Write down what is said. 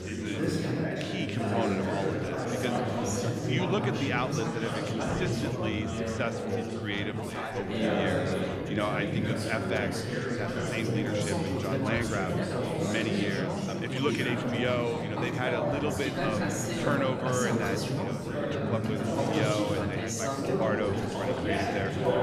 is a key component of all of this because you look at the outlets that have been consistently successful creatively over the years. You know, I think of FX, which has had the same leadership in John Landgraf. For many years, um, if you look at HBO, you know they'd had a little bit of turnover and that. You know, Richard Plepler, the CEO, and they had Michael Lombardo, who was running creative there.